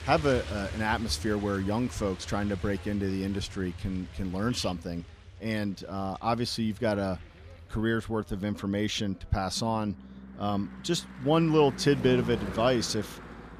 have a, a an atmosphere where young folks trying to break into the industry can can learn something and uh obviously you've got a career's worth of information to pass on. Um just one little tidbit of advice if